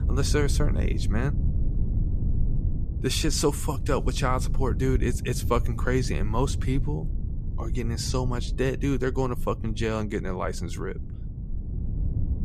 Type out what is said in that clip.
unless they're a certain age, man. This shit's so fucked up with child support, dude. It's it's fucking crazy, and most people are getting in so much debt, dude. They're going to fucking jail and getting their license ripped